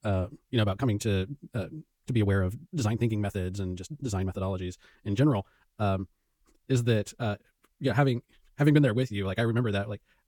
you know, about coming to. Uh, to be aware of design thinking methods and just design methodologies in general um, is that uh yeah having having been there with you like i remember that like